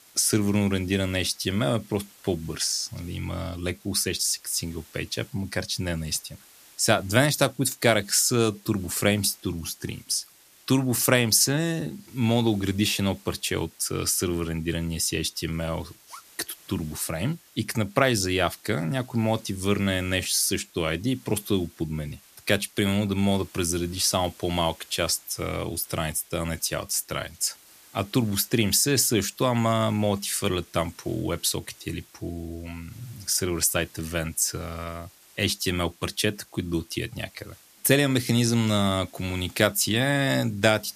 сървърно рендиран HTML, е просто по-бърз. Нали. има леко усеща се като Single макар че не е наистина. Сега, две неща, които вкарах са Turbo Frames и Turbo Streams. Turbo Frames е, да оградиш едно парче от сървърно рендирания си HTML, като TurboFrame и като направи заявка, някой може да ти върне нещо с същото ID и просто да го подмени. Така че, примерно, да мога да презаредиш само по-малка част от страницата, а не цялата страница. А TurboStream се също, ама мога да ти там по WebSocket или по сервер сайт Events HTML парчета, които да отият някъде. Целият механизъм на комуникация е да